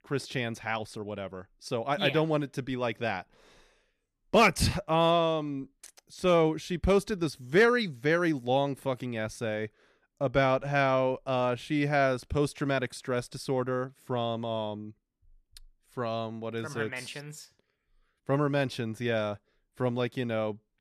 Chris Chan's house or whatever. So I, yeah. I don't want it to be like that. But um. So she posted this very very long fucking essay about how uh, she has post traumatic stress disorder from um, from what is from it from her mentions from her mentions yeah from like you know